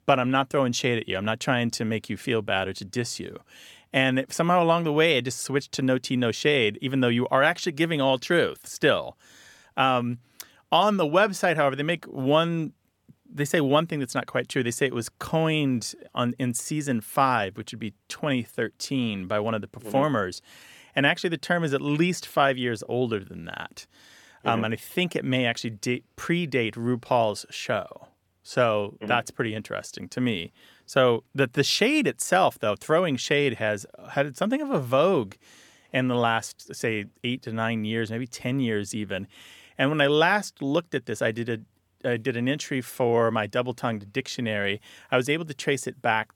but I'm not throwing shade at you. I'm not trying to make you feel bad or to diss you. And it, somehow along the way, it just switched to no tea, no shade, even though you are actually giving all truth still. Um, on the website, however, they make one. They say one thing that's not quite true. They say it was coined on in season five, which would be 2013, by one of the performers, mm-hmm. and actually the term is at least five years older than that. Yeah. Um, and I think it may actually da- predate RuPaul's show. So mm-hmm. that's pretty interesting to me. So that the shade itself, though throwing shade has had something of a vogue in the last say eight to nine years, maybe ten years even. And when I last looked at this, I did a I did an entry for my double tongued dictionary. I was able to trace it back